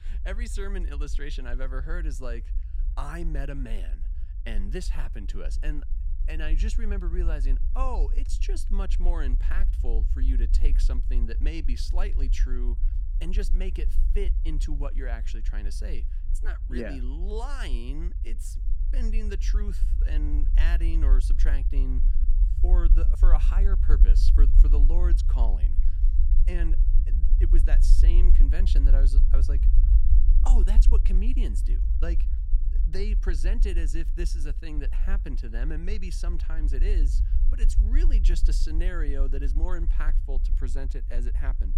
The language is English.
every sermon illustration i've ever heard is like i met a man and this happened to us and and i just remember realizing oh it's just much more impactful for you to take something that may be slightly true and just make it fit into what you're actually trying to say it's not really yeah. lying it's bending the truth and adding or subtracting for the for a higher purpose for for the lord's calling and it was that same convention that i was i was like oh that's what comedians do like they present it as if this is a thing that happened to them and maybe sometimes it is but it's really just a scenario that is more impactful to present it as it happened